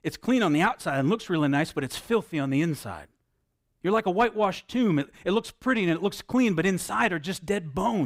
It's clean on the outside, and looks really nice, but it's filthy on the inside. You're like a whitewashed tomb. It, it looks pretty and it looks clean, but inside are just dead